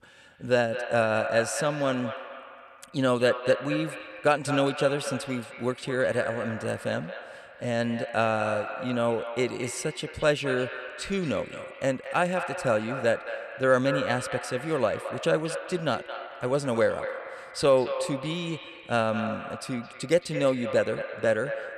that uh, as someone you know that that we've gotten to know each other since we've worked here at lmdfm and uh, you know it is such a pleasure to know you and i have to tell you that there are many aspects of your life which i was did not I wasn't aware of. So to be um, to to get to know you better, better,